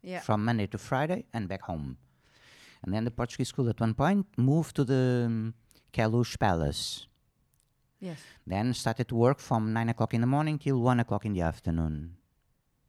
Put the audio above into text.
yeah. from monday to friday and back home and then the portuguese school at one point moved to the um, calosh palace Yes. Then started to work from nine o'clock in the morning till one o'clock in the afternoon.